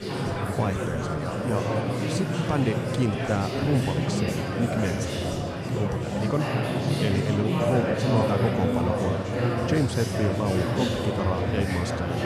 ja, ja sitten bändi kiinnittää rumpalikseen Nick Mensa, rumputeknikon. Eli, eli rum, silloin tämä kokoonpano on James Hetfield laulu, komppikitara, Dave Mustaine